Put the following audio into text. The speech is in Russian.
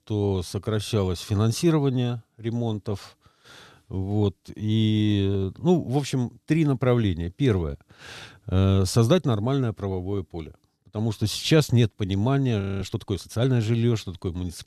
то сокращалось финансирование ремонтов. Вот и, ну, в общем, три направления. Первое создать нормальное правовое поле. Потому что сейчас нет понимания, что такое социальное жилье, что такое